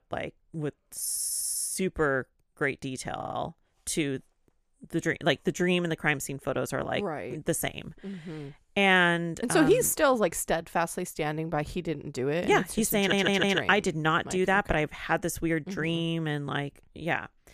like with super great detail to the dream, like the dream and the crime scene photos, are like right. the same. Mm-hmm. And and so um, he's still like steadfastly standing by. He didn't do it. And yeah, he's saying dream, I did not Mike, do that. Okay. But I've had this weird dream, mm-hmm. and like, yeah,